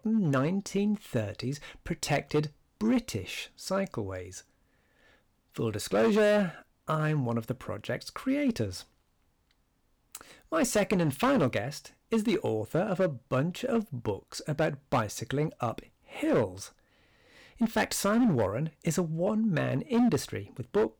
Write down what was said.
1930s protected British cycleways. Full disclosure, I'm one of the project's creators. My second and final guest is the author of a bunch of books about bicycling up hills. In fact, Simon Warren is a one man industry with